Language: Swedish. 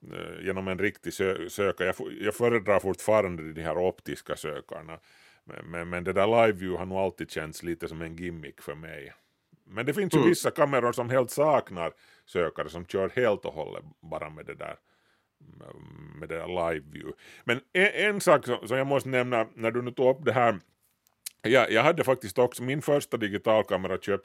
genom en riktig sökare. Jag föredrar fortfarande de här optiska sökarna, men det där live-view har nog alltid känts lite som en gimmick för mig. Men det finns ju mm. vissa kameror som helt saknar sökare som kör helt och hållet bara med det där, där live-view. Men en, en sak som jag måste nämna, när du nu tog upp det här. Jag, jag hade faktiskt också, min första digitalkamera